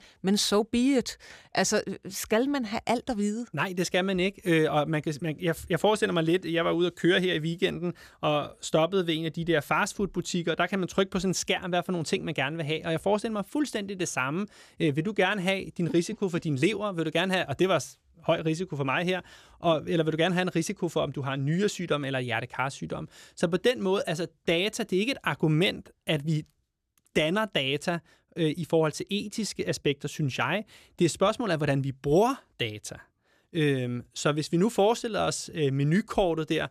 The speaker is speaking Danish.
men so be it. Altså skal man have alt at vide? Nej, det skal man ikke. Øh, og man kan, man, jeg, jeg forestiller mig lidt, at jeg var ude at køre her i weekenden og stoppede ved en af de der fastfood butikker, der kan man trykke på sin skærm hvad for nogle ting man gerne vil have. Og jeg forestiller mig fuldstændig det samme. Øh, vil du gerne have din risiko for din lever, vil du gerne have, og det var høj risiko for mig her, og, eller vil du gerne have en risiko for, om du har en nyersygdom, eller hjertekarsygdom. Så på den måde, altså data, det er ikke et argument, at vi danner data øh, i forhold til etiske aspekter, synes jeg. Det er et spørgsmål af, hvordan vi bruger data. Øh, så hvis vi nu forestiller os øh, menukortet der,